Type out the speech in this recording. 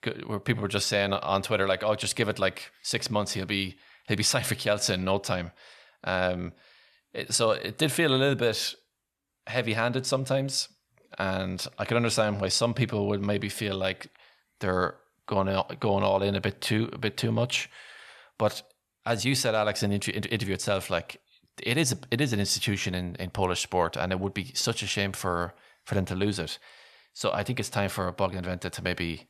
where people were just saying on Twitter, like, oh, just give it like six months, he'll be... They'd be signed for Kielce in no time, um, it, so it did feel a little bit heavy-handed sometimes, and I can understand why some people would maybe feel like they're going in, going all in a bit too a bit too much. But as you said, Alex, in the inter- inter- interview itself, like it is a, it is an institution in, in Polish sport, and it would be such a shame for for them to lose it. So I think it's time for Bug Inventor to maybe